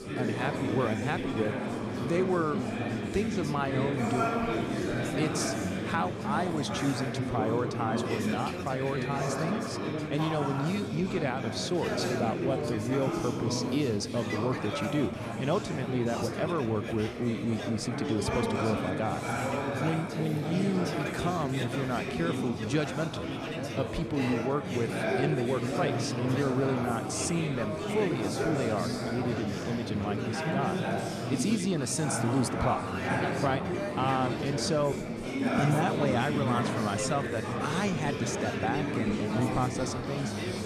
unhappy were unhappy with they were things of my own doing. It's how I was choosing to prioritize or not prioritize things. Yeah. And you know, when you you get out of sorts about what the real purpose is of the work that you do, and ultimately that whatever work we're, we we we seek to do is supposed to glorify God. Mm-hmm. When when you become, if you're not careful, judgmental yeah. of people you work with in the workplace, and you're really not seeing them fully as who they are, created in the image and likeness of God it's easy in a sense to lose the plot, yeah. right? Um, and so in that way, I realized for myself that I had to step back and, and reprocess some things.